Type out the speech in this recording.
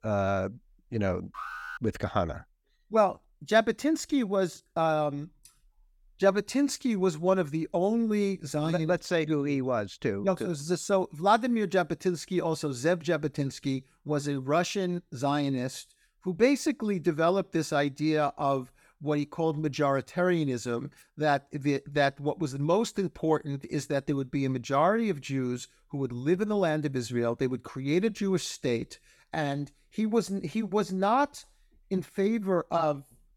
Uh, you know with kahana well jabotinsky was um, jabotinsky was one of the only zionists let's say who he was too no, so, so vladimir jabotinsky also zeb jabotinsky was a russian zionist who basically developed this idea of what he called majoritarianism that, the, that what was most important is that there would be a majority of jews who would live in the land of israel they would create a jewish state and he was, he was not in favor of